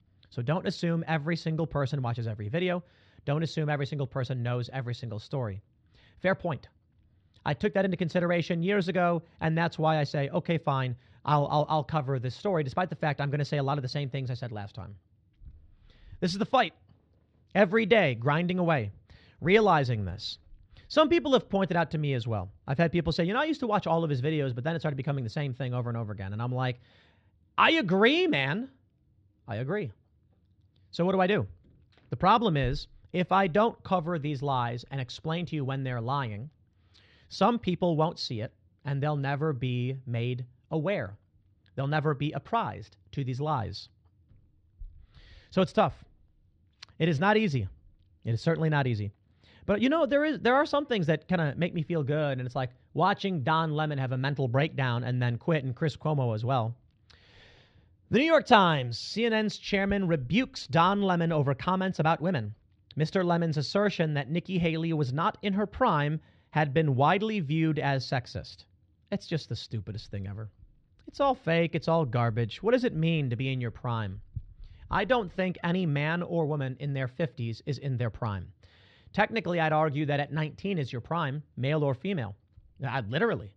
so don't assume every single person watches every video don't assume every single person knows every single story. Fair point. I took that into consideration years ago and that's why I say, okay, fine, I' I'll, I'll, I'll cover this story despite the fact I'm gonna say a lot of the same things I said last time. This is the fight every day grinding away, realizing this. Some people have pointed out to me as well. I've had people say, you know I used to watch all of his videos, but then it started becoming the same thing over and over again. And I'm like, I agree, man. I agree. So what do I do? The problem is, if I don't cover these lies and explain to you when they're lying, some people won't see it and they'll never be made aware. They'll never be apprised to these lies. So it's tough. It is not easy. It is certainly not easy. But you know, there, is, there are some things that kind of make me feel good, and it's like watching Don Lemon have a mental breakdown and then quit and Chris Cuomo as well. The New York Times, CNN's chairman, rebukes Don Lemon over comments about women. Mr. Lemon's assertion that Nikki Haley was not in her prime had been widely viewed as sexist. It's just the stupidest thing ever. It's all fake. It's all garbage. What does it mean to be in your prime? I don't think any man or woman in their 50s is in their prime. Technically, I'd argue that at 19 is your prime, male or female. I'd literally.